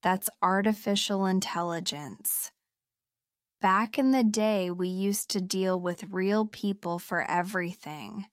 that's artificial intelligence back in the day we used to deal with real people for everything